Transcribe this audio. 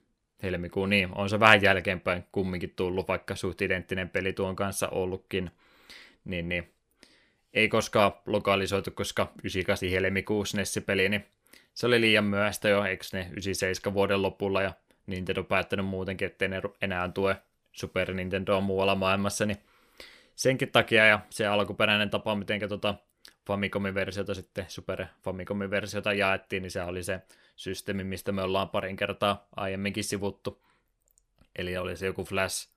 niin on se vähän jälkeenpäin kumminkin tullut, vaikka suht identtinen peli tuon kanssa ollutkin, niin, niin ei koskaan lokalisoitu, koska 98 helmikuus peli, niin se oli liian myöhäistä jo, eks ne 97 vuoden lopulla, ja Nintendo on päättänyt muutenkin, ettei ne enää tue Super Nintendoa muualla maailmassa, niin senkin takia, ja se alkuperäinen tapa, miten tota Famicomin versiota sitten, Super Famicomin versiota jaettiin, niin se oli se systeemi, mistä me ollaan parin kertaa aiemminkin sivuttu. Eli olisi joku